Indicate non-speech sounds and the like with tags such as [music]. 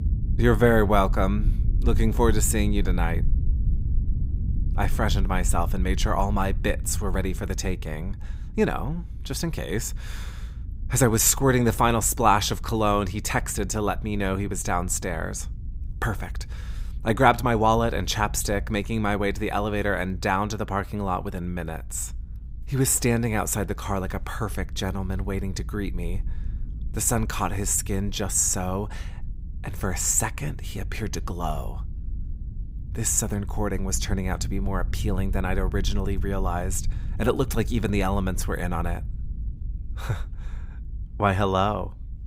You're very welcome. Looking forward to seeing you tonight. I freshened myself and made sure all my bits were ready for the taking, you know, just in case. As I was squirting the final splash of cologne, he texted to let me know he was downstairs. Perfect. I grabbed my wallet and chapstick, making my way to the elevator and down to the parking lot within minutes. He was standing outside the car like a perfect gentleman, waiting to greet me. The sun caught his skin just so, and for a second, he appeared to glow. This southern courting was turning out to be more appealing than I'd originally realized, and it looked like even the elements were in on it. [laughs] Why, hello.